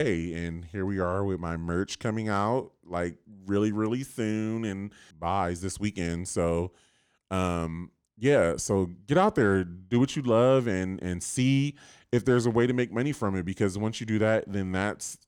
and here we are with my merch coming out like really really soon and buys this weekend so um, yeah so get out there do what you love and and see if there's a way to make money from it because once you do that then that's